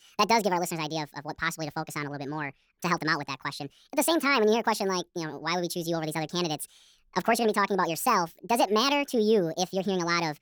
that does give our listeners an idea of, of what possibly to focus on a little bit more. To help them out with that question. At the same time, when you hear a question like, you know, why would we choose you over these other candidates? Of course, you're going to be talking about yourself. Does it matter to you if you're hearing a lot of